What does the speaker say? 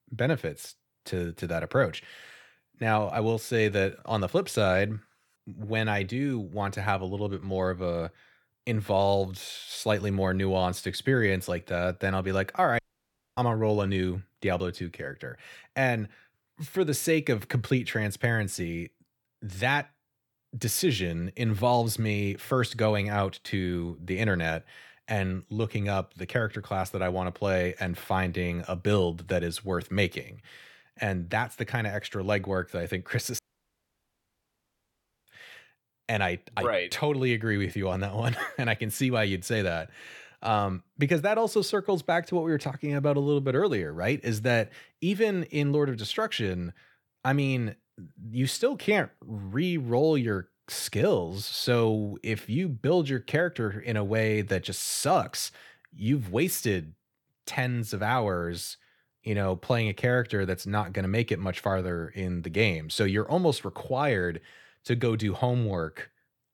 benefits. To, to that approach. Now I will say that on the flip side, when I do want to have a little bit more of a involved, slightly more nuanced experience like that, then I'll be like, all right, gonna I'm a roll a new Diablo 2 character. And for the sake of complete transparency, that decision involves me first going out to the internet and looking up the character class that I want to play and finding a build that is worth making. And that's the kind of extra legwork that I think Chris is And I, right. I totally agree with you on that one. and I can see why you'd say that. Um, because that also circles back to what we were talking about a little bit earlier, right? Is that even in Lord of Destruction, I mean, you still can't re roll your skills. So if you build your character in a way that just sucks, you've wasted tens of hours. You know, playing a character that's not going to make it much farther in the game. So you're almost required to go do homework